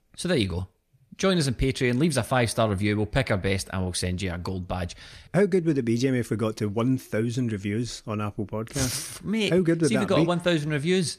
so there you go join us on patreon leave us a five star review we'll pick our best and we'll send you a gold badge how good would it be jamie if we got to 1000 reviews on apple podcast Mate, how good would so that be if we got 1000 reviews